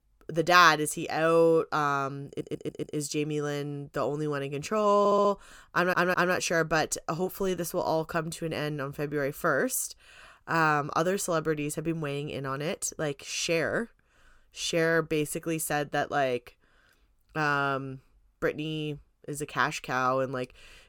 the dad. Is he out? Um, is Jamie Lynn the only one in control? I'm not sure, but hopefully this will all come to an end on February 1st. Um, other celebrities have been weighing in on it, like Cher. Cher basically said that, like, um, Britney is a cash cow and, like,